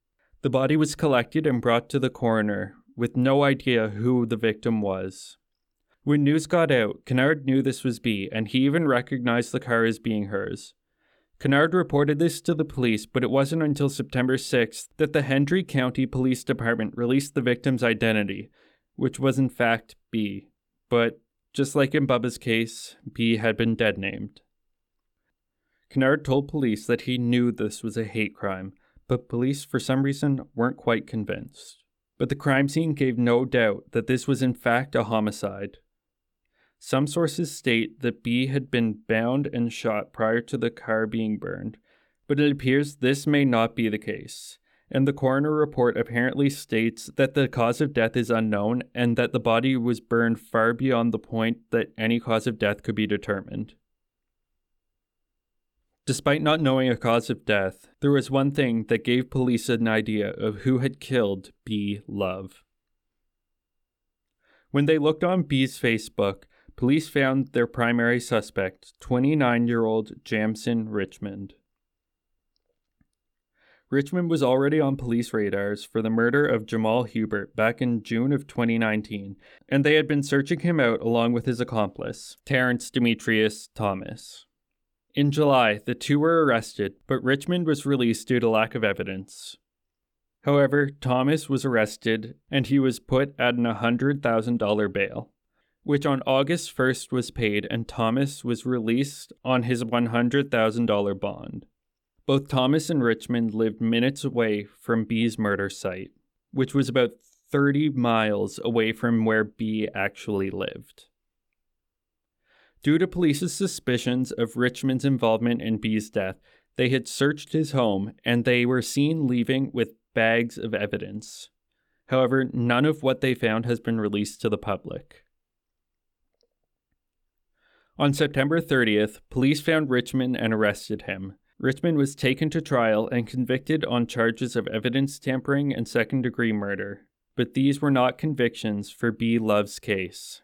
The body was collected and brought to the coroner. With no idea who the victim was. When news got out, Kennard knew this was B, and he even recognized the car as being hers. Kennard reported this to the police, but it wasn't until September 6th that the Hendry County Police Department released the victim's identity, which was in fact B. But just like in Bubba's case, B had been dead named. Kennard told police that he knew this was a hate crime, but police for some reason weren't quite convinced. But the crime scene gave no doubt that this was in fact a homicide. Some sources state that B had been bound and shot prior to the car being burned, but it appears this may not be the case, and the coroner report apparently states that the cause of death is unknown and that the body was burned far beyond the point that any cause of death could be determined. Despite not knowing a cause of death, there was one thing that gave police an idea of who had killed B. Love. When they looked on B.'s Facebook, police found their primary suspect, 29 year old Jamson Richmond. Richmond was already on police radars for the murder of Jamal Hubert back in June of 2019, and they had been searching him out along with his accomplice, Terrence Demetrius Thomas. In July, the two were arrested, but Richmond was released due to lack of evidence. However, Thomas was arrested and he was put at an $100,000 bail, which on August 1st was paid and Thomas was released on his $100,000 bond. Both Thomas and Richmond lived minutes away from B's murder site, which was about 30 miles away from where B actually lived. Due to police's suspicions of Richmond's involvement in B's death, they had searched his home and they were seen leaving with bags of evidence. However, none of what they found has been released to the public. On September 30th, police found Richmond and arrested him. Richmond was taken to trial and convicted on charges of evidence tampering and second degree murder. But these were not convictions for B. Love's case.